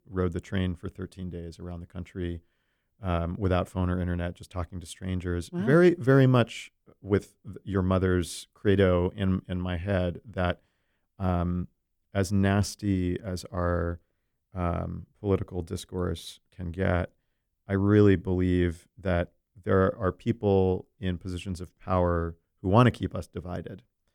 rode the train for 13 days around the country um, without phone or internet, just talking to strangers. Wow. Very, very much with your mother's credo in, in my head that, um, as nasty as our um, political discourse can get, I really believe that there are, are people in positions of power who want to keep us divided,